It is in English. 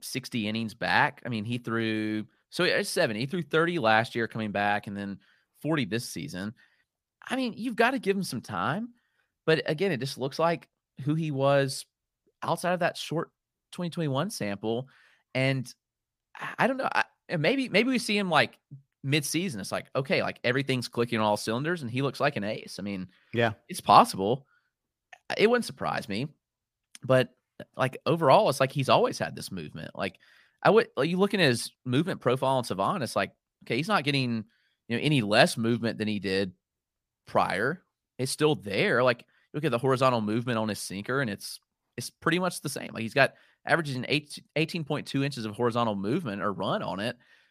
60 innings back I mean he threw so it's 70 he threw 30 last year coming back and then 40 this season I mean you've got to give him some time but again it just looks like who he was outside of that short 2021 sample and I don't know. I, maybe maybe we see him like mid season. It's like okay, like everything's clicking on all cylinders, and he looks like an ace. I mean, yeah, it's possible. It wouldn't surprise me. But like overall, it's like he's always had this movement. Like I would, like you look at his movement profile on Savant, It's like okay, he's not getting you know any less movement than he did prior. It's still there. Like look at the horizontal movement on his sinker, and it's. It's pretty much the same. Like he's got averages in 18.2 inches of horizontal movement or run on it.